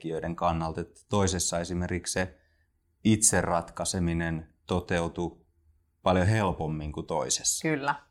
kannalta. Että toisessa esimerkiksi itse ratkaiseminen toteutui paljon helpommin kuin toisessa. Kyllä.